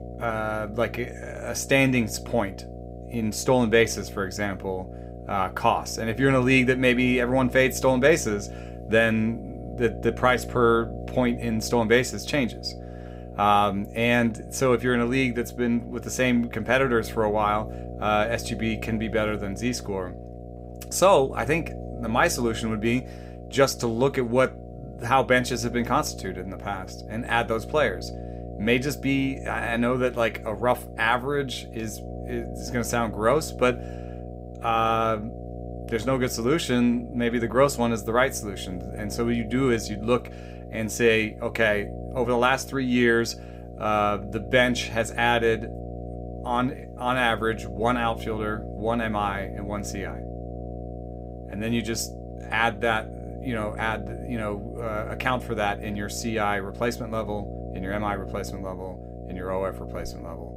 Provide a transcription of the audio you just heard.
like a, a standings point. In stolen bases, for example, uh, costs. And if you're in a league that maybe everyone fades stolen bases, then the the price per point in stolen bases changes. Um, And so, if you're in a league that's been with the same competitors for a while, uh, SGB can be better than Z-score. So, I think my solution would be just to look at what how benches have been constituted in the past and add those players. May just be I know that like a rough average is. It's going to sound gross, but uh, there's no good solution. Maybe the gross one is the right solution. And so what you do is you look and say, OK, over the last three years, uh, the bench has added on on average one outfielder, one MI and one CI. And then you just add that, you know, add, you know, uh, account for that in your CI replacement level, in your MI replacement level, in your OF replacement level.